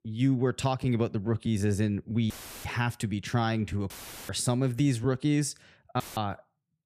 you were talking about the rookies as in we, have to be trying to acquire some of these rookies, uh,